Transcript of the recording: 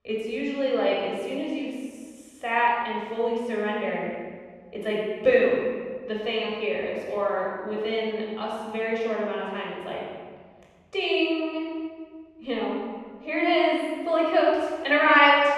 It's usually like as soon as you've sat and fully surrendered, it's like, boom, the thing appears. Or within a very short amount of time, it's like, ding, you know, here it is, fully cooked and arrived.